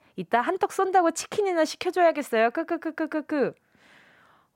이따 한턱 쏜다고 치킨이나 시켜줘야겠어요? 크크크크크크.